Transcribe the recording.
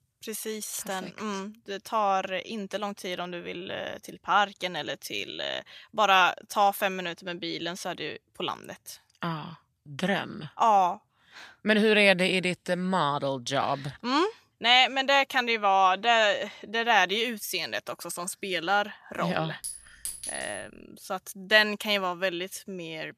Precis. Den, mm, det tar inte lång tid om du vill till parken eller till... Bara ta fem minuter med bilen så är du på landet. Ah, dröm. Ja. Ah. Men hur är det i ditt model job? Mm, nej, men det kan det ju vara... Det, det där det är det ju utseendet också som spelar roll. Ja. Så att den kan ju vara väldigt mer